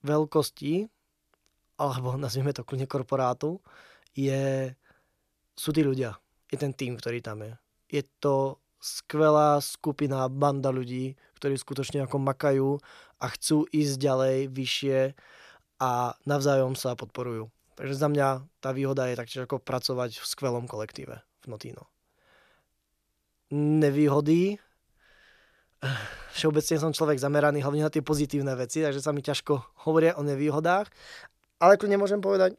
veľkosti, alebo nazvime to kľudne korporátu, je, sú tí ľudia je ten tým, ktorý tam je. Je to skvelá skupina, banda ľudí, ktorí skutočne ako makajú a chcú ísť ďalej, vyššie a navzájom sa podporujú. Takže za mňa tá výhoda je taktiež ako pracovať v skvelom kolektíve v Notino. Nevýhody? Všeobecne som človek zameraný hlavne na tie pozitívne veci, takže sa mi ťažko hovoria o nevýhodách. Ale tu nemôžem povedať,